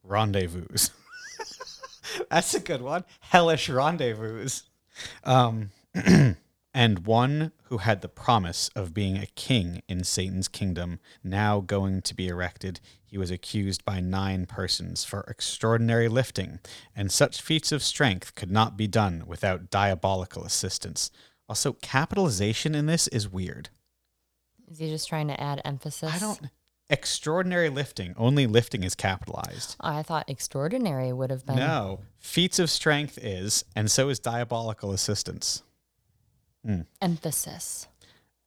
rendezvous. That's a good one hellish rendezvous. Um. And one who had the promise of being a king in Satan's kingdom, now going to be erected, he was accused by nine persons for extraordinary lifting. And such feats of strength could not be done without diabolical assistance. Also, capitalization in this is weird. Is he just trying to add emphasis? I don't. Extraordinary lifting. Only lifting is capitalized. I thought extraordinary would have been. No. Feats of strength is, and so is diabolical assistance. Mm. Emphasis.